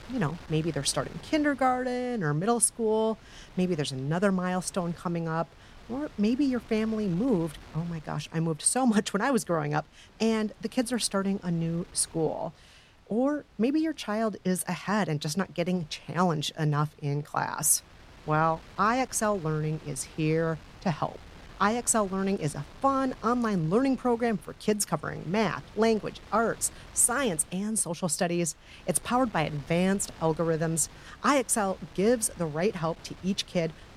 You know, maybe they're starting kindergarten or middle school. Maybe there's another milestone coming up, or maybe your family moved. Oh my gosh, I moved so much when I was growing up, and the kids are starting a new school. Or maybe your child is ahead and just not getting challenged enough in class. Well, IXL Learning is here to help. IXL Learning is a fun online learning program for kids covering math, language, arts, science, and social studies. It's powered by advanced algorithms. IXL gives the right help to each kid,